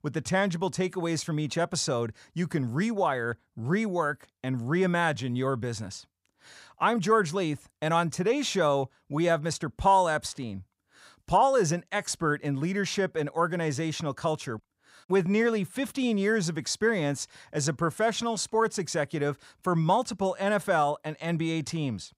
with the tangible takeaways from each episode, you can rewire, rework, and reimagine your business. I'm George Leith, and on today's show, we have Mr. Paul Epstein. Paul is an expert in leadership and organizational culture with nearly 15 years of experience as a professional sports executive for multiple NFL and NBA teams.